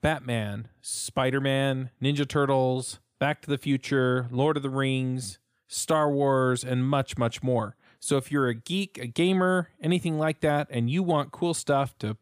Batman, Spider Man, Ninja Turtles, Back to the Future, Lord of the Rings. Star Wars, and much, much more. So if you're a geek, a gamer, anything like that, and you want cool stuff to